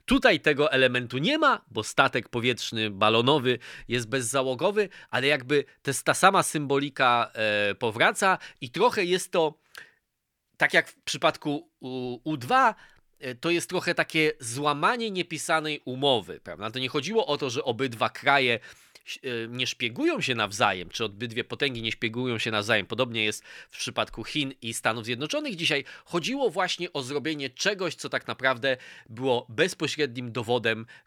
Tutaj tego elementu nie ma, bo statek powietrzny, balonowy jest bezzałogowy, ale jakby to ta sama symbolika e, powraca i trochę jest to tak jak w przypadku U- U2, e, to jest trochę takie złamanie niepisanej umowy, prawda. To nie chodziło o to, że obydwa kraje. Nie szpiegują się nawzajem, czy obydwie potęgi nie szpiegują się nawzajem. Podobnie jest w przypadku Chin i Stanów Zjednoczonych dzisiaj. Chodziło właśnie o zrobienie czegoś, co tak naprawdę było bezpośrednim dowodem,